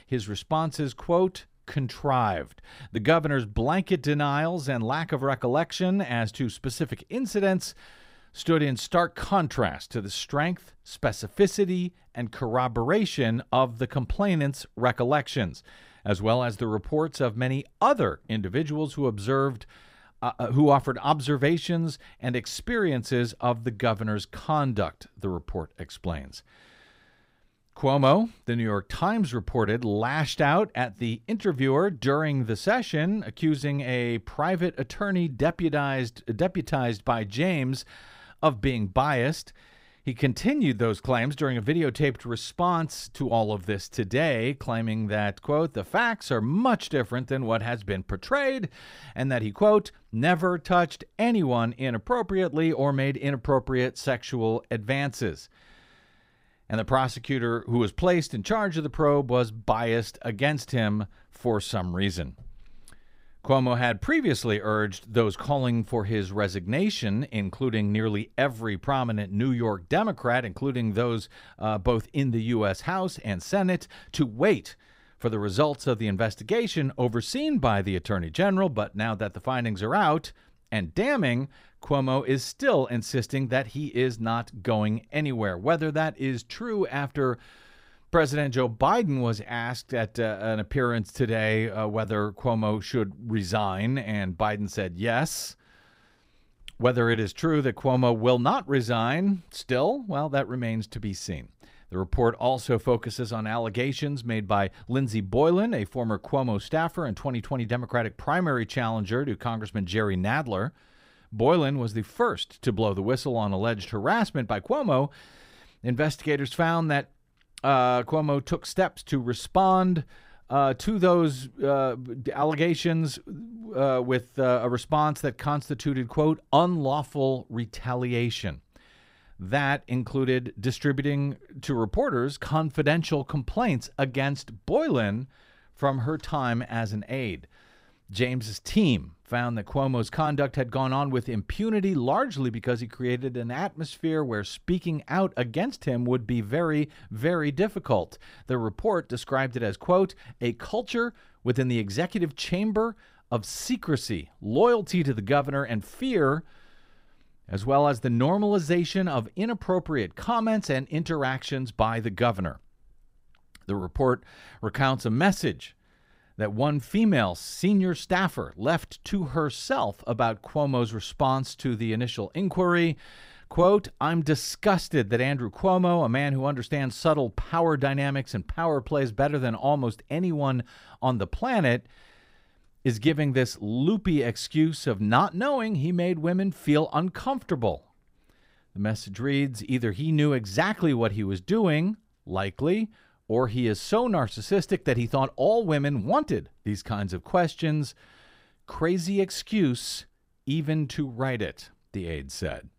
his responses quote contrived the governor's blanket denials and lack of recollection as to specific incidents stood in stark contrast to the strength specificity and corroboration of the complainants recollections as well as the reports of many other individuals who observed uh, who offered observations and experiences of the governor's conduct the report explains Cuomo, the New York Times reported, lashed out at the interviewer during the session, accusing a private attorney deputized, deputized by James of being biased. He continued those claims during a videotaped response to All of This Today, claiming that, quote, the facts are much different than what has been portrayed, and that he, quote, never touched anyone inappropriately or made inappropriate sexual advances. And the prosecutor who was placed in charge of the probe was biased against him for some reason. Cuomo had previously urged those calling for his resignation, including nearly every prominent New York Democrat, including those uh, both in the U.S. House and Senate, to wait for the results of the investigation overseen by the attorney general. But now that the findings are out, and damning, Cuomo is still insisting that he is not going anywhere. Whether that is true after President Joe Biden was asked at uh, an appearance today uh, whether Cuomo should resign, and Biden said yes. Whether it is true that Cuomo will not resign still, well, that remains to be seen. The report also focuses on allegations made by Lindsey Boylan, a former Cuomo staffer and 2020 Democratic primary challenger to Congressman Jerry Nadler. Boylan was the first to blow the whistle on alleged harassment by Cuomo. Investigators found that uh, Cuomo took steps to respond uh, to those uh, allegations uh, with uh, a response that constituted, quote, unlawful retaliation. That included distributing to reporters confidential complaints against Boylan from her time as an aide. James's team found that Cuomo's conduct had gone on with impunity largely because he created an atmosphere where speaking out against him would be very, very difficult. The report described it as, quote, "a culture within the executive chamber of secrecy, loyalty to the governor, and fear. As well as the normalization of inappropriate comments and interactions by the governor. The report recounts a message that one female senior staffer left to herself about Cuomo's response to the initial inquiry. Quote, I'm disgusted that Andrew Cuomo, a man who understands subtle power dynamics and power plays better than almost anyone on the planet, is giving this loopy excuse of not knowing he made women feel uncomfortable. The message reads either he knew exactly what he was doing, likely, or he is so narcissistic that he thought all women wanted these kinds of questions. Crazy excuse even to write it, the aide said.